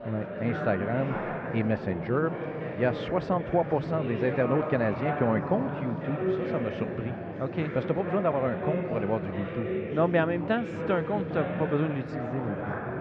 ouais. Instagram et Messenger. Il y a 63% des internautes canadiens qui ont un compte YouTube. Ça, ça m'a surpris. OK. Parce que tu pas besoin d'avoir un compte pour aller voir du YouTube. Non, mais en même temps, si tu as un compte, tu pas besoin de l'utiliser non plus.